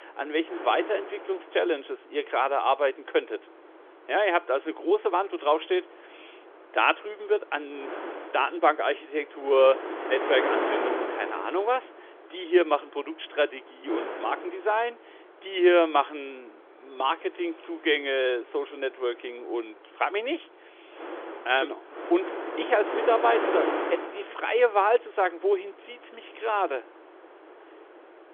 an welchen Weiterentwicklungs-Challenges ihr gerade arbeiten könntet. Ja, ihr habt also eine große Wand, wo draufsteht, da drüben wird an Datenbankarchitektur, Netzwerkanbindung und keine Ahnung was. Die hier machen Produktstrategie und Markendesign. Die hier machen Marketingzugänge, Social Networking und frag mich nicht. Ähm, genau. Und ich als Mitarbeitender, hätte die freie Wahl zu sagen, wohin zieht's mich gerade?